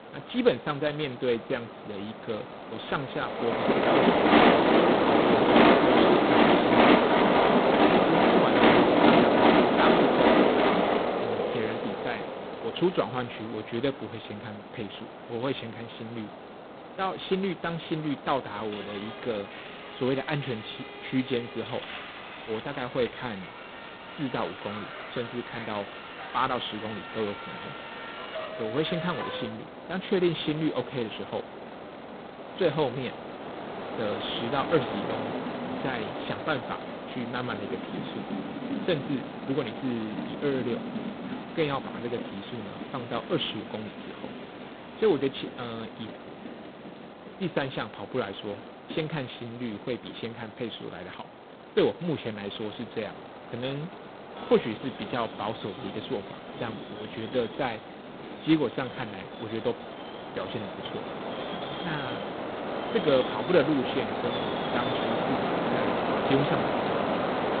那基本上在面对这样子的一个有上下坡的一个过程当中，我全程都是看心率在跑。那其实不管有没有上下坡啦，其实大部分，呃，铁人比赛，我出转换区，我绝对不会先看配速，我会先看心率。到心率，当心率到达我的一个所谓的安全区区间之后，我大概会看四到五公里，甚至看到八到十公里都有可能。对，我会先看我的心率，当确定心率 OK 的时候，最后面的十到二十几公里，你再想办法。去慢慢的一个提速，甚至如果你是比二二六，那更要把这个提速呢放到二十五公里之后。所以我觉得其，其呃，以第三项跑步来说，先看心率会比先看配速来得好。对我目前来说是这样，可能或许是比较保守的一个做法，但我觉得在结果上看来，我觉得都表现的不错。那。这个跑步的路线跟我当初自己在节目上提到